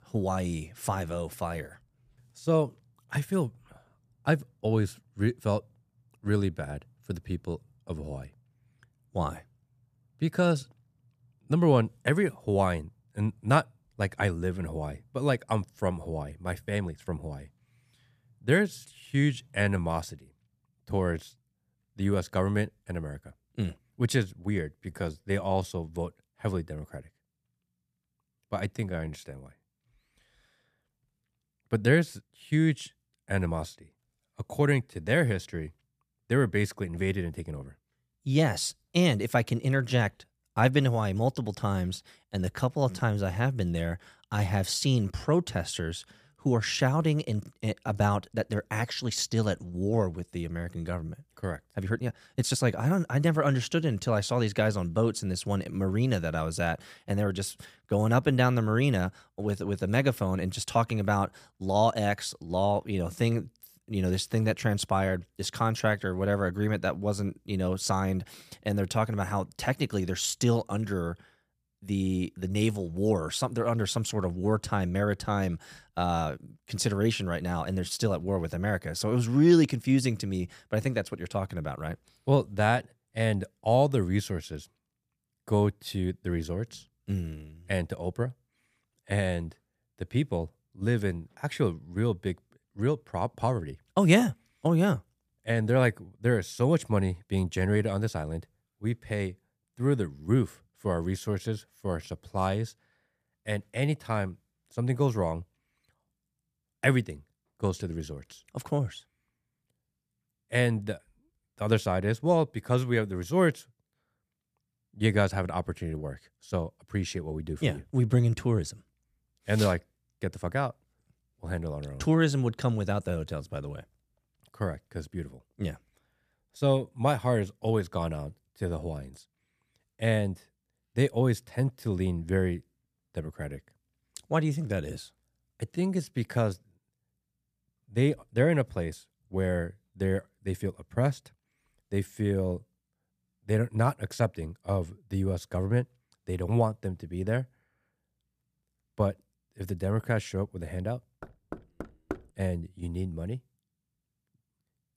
Hawaii 50 fire so i feel i've always re- felt really bad for the people of hawaii why because number one every hawaiian and not like, I live in Hawaii, but like, I'm from Hawaii. My family's from Hawaii. There's huge animosity towards the US government and America, mm. which is weird because they also vote heavily Democratic. But I think I understand why. But there's huge animosity. According to their history, they were basically invaded and taken over. Yes. And if I can interject, I've been to Hawaii multiple times, and the couple of times I have been there, I have seen protesters who are shouting about that they're actually still at war with the American government. Correct. Have you heard? Yeah, it's just like I don't. I never understood it until I saw these guys on boats in this one marina that I was at, and they were just going up and down the marina with with a megaphone and just talking about Law X, Law, you know, thing. You know this thing that transpired, this contract or whatever agreement that wasn't you know signed, and they're talking about how technically they're still under the the naval war, something they're under some sort of wartime maritime uh, consideration right now, and they're still at war with America. So it was really confusing to me, but I think that's what you're talking about, right? Well, that and all the resources go to the resorts mm. and to Oprah, and the people live in actual real big real prop poverty. Oh yeah. Oh yeah. And they're like there is so much money being generated on this island. We pay through the roof for our resources, for our supplies, and anytime something goes wrong, everything goes to the resorts. Of course. And the other side is, well, because we have the resorts, you guys have an opportunity to work. So appreciate what we do for yeah, you. Yeah. We bring in tourism. And they're like get the fuck out. We'll handle on our own. Tourism would come without the hotels, by the way. Correct. Cause it's beautiful. Yeah. So my heart has always gone out to the Hawaiians. And they always tend to lean very democratic. Why do you think that is? I think it's because they they're in a place where they're they feel oppressed. They feel they're not accepting of the US government. They don't want them to be there. But if the Democrats show up with a handout and you need money,